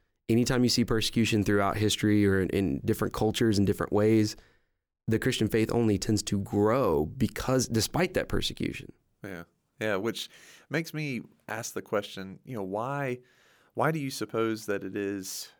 anytime you see persecution throughout history or in, in different cultures in different ways, the christian faith only tends to grow because despite that persecution. Yeah. Yeah, which Makes me ask the question, you know, why, why do you suppose that it is,